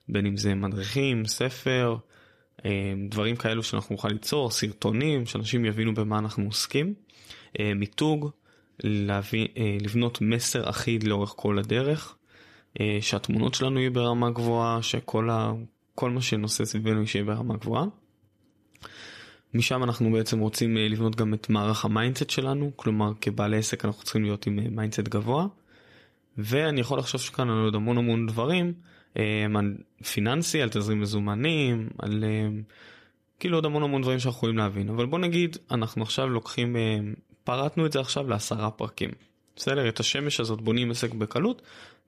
בין אם זה מדריכים, ספר, דברים כאלו שאנחנו נוכל ליצור סרטונים שאנשים יבינו במה אנחנו עוסקים מיתוג להביא, לבנות מסר אחיד לאורך כל הדרך שהתמונות שלנו יהיו ברמה גבוהה שכל ה, מה שנושא סביבנו יהיה ברמה גבוהה. משם אנחנו בעצם רוצים לבנות גם את מערך המיינדסט שלנו כלומר כבעלי עסק אנחנו צריכים להיות עם מיינדסט גבוה ואני יכול לחשוב שכאן עוד המון המון דברים. Um, על פיננסי על תזרים מזומנים על um, כאילו עוד המון המון דברים שאנחנו יכולים להבין אבל בוא נגיד אנחנו עכשיו לוקחים um, פרטנו את זה עכשיו לעשרה פרקים בסדר את השמש הזאת בונים עסק בקלות